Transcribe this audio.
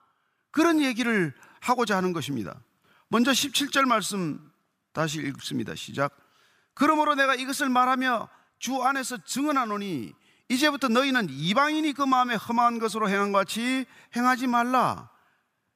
그런 얘기를 하고자 하는 것입니다. 먼저 17절 말씀 다시 읽습니다. 시작. 그러므로 내가 이것을 말하며 주 안에서 증언하노니 이제부터 너희는 이방인이 그 마음에 험한 것으로 행한 것 같이 행하지 말라.